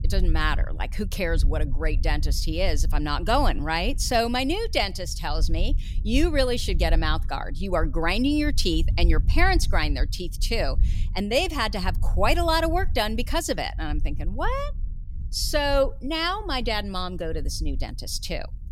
it doesn't matter. Like, who cares what a great dentist he is if I'm not going, right? So my new dentist tells me, you really should get a mouth guard. You are grinding your teeth and your parents grind their teeth too, and they've had to have quite a lot of work done because of it. And I'm thinking, what? So now my dad and mom go to this new dentist too.